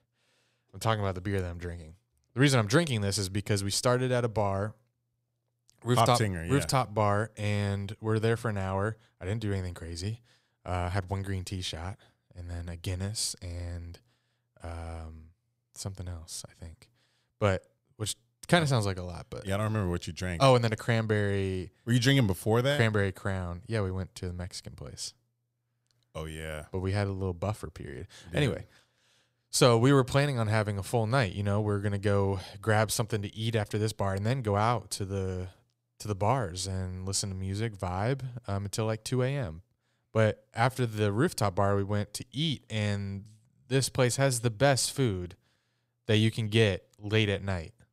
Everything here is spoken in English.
I'm talking about the beer that I'm drinking. The reason I'm drinking this is because we started at a bar, rooftop singer, rooftop yeah. bar and we're there for an hour. I didn't do anything crazy. Uh had one green tea shot and then a Guinness and um something else i think but which kind of sounds like a lot but yeah i don't remember what you drank oh and then a cranberry were you drinking before that cranberry crown yeah we went to the mexican place oh yeah but we had a little buffer period yeah. anyway so we were planning on having a full night you know we we're going to go grab something to eat after this bar and then go out to the to the bars and listen to music vibe um, until like 2 a.m but after the rooftop bar we went to eat and this place has the best food that you can get late at night.